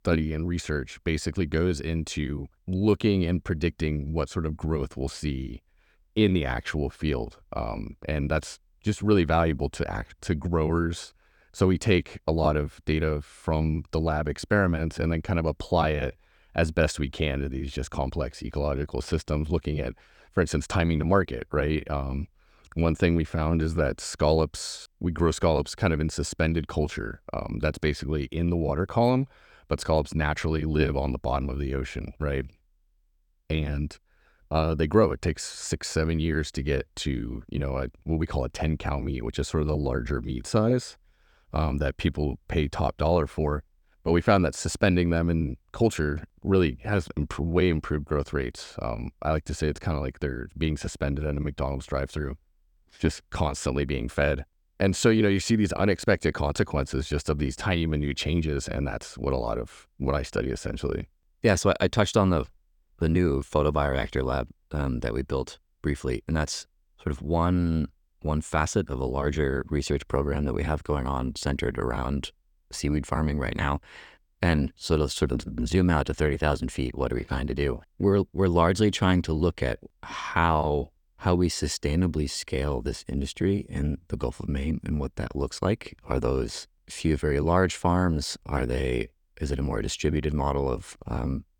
and research basically goes into looking and predicting what sort of growth we'll see in the actual field um, and that's just really valuable to act to growers so we take a lot of data from the lab experiments and then kind of apply it as best we can to these just complex ecological systems looking at for instance timing to market right um one thing we found is that scallops we grow scallops kind of in suspended culture um, that's basically in the water column, but scallops naturally live on the bottom of the ocean, right And uh, they grow. It takes six, seven years to get to you know a, what we call a 10 count meat, which is sort of the larger meat size um, that people pay top dollar for but we found that suspending them in culture really has imp- way improved growth rates. Um, I like to say it's kind of like they're being suspended in a McDonald's drive-through just constantly being fed, and so you know you see these unexpected consequences just of these tiny menu changes, and that's what a lot of what I study essentially. Yeah, so I, I touched on the the new photobioreactor lab um, that we built briefly, and that's sort of one one facet of a larger research program that we have going on, centered around seaweed farming right now. And so to sort of zoom out to thirty thousand feet, what are we trying to do? We're we're largely trying to look at how. How we sustainably scale this industry in the Gulf of Maine and what that looks like—are those few very large farms? Are they? Is it a more distributed model of um,